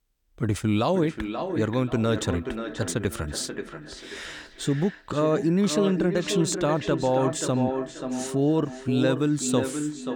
But if you love it, you're going to nurture it. That's the difference. So book uh, initial introduction start about some four levels of